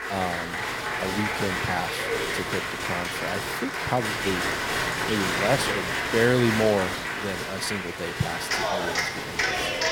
um, a weekend pass to Crypticon for I think probably maybe less or barely more than a single day pass to any of those conventions.